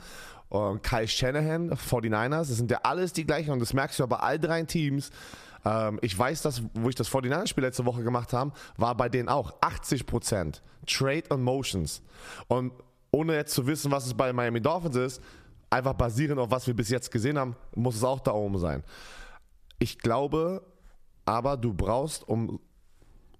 Und Kyle Shanahan, 49ers, das sind ja alles die gleichen und das merkst du ja bei all drei Teams. Ähm, ich weiß dass wo ich das 49ers-Spiel letzte Woche gemacht habe, war bei denen auch 80%. Prozent. Trade on Motions. Und ohne jetzt zu wissen, was es bei Miami Dolphins ist, einfach basierend auf was wir bis jetzt gesehen haben, muss es auch da oben sein. Ich glaube aber, du brauchst, um...